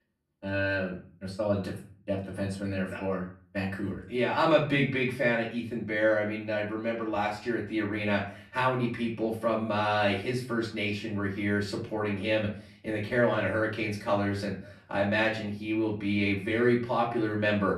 a uh, you know, solid def- depth defenseman there no. for Vancouver. yeah i'm a big big fan of ethan bear i mean i remember last year at the arena how many people from uh, his first nation were here supporting him in the carolina hurricanes colors and i imagine he will be a very popular member